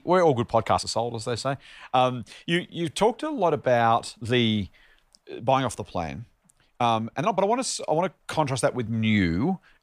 We're all good podcasters sold, as they say. Um, you, you've talked a lot about the uh, buying off the plan um, and then I'll, but i want to I want to contrast that with new